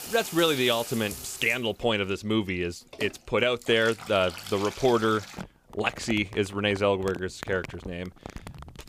That's really the ultimate scandal point of this movie, is it's put out there, the the reporter, Lexi is Renee Zellweger's character's name.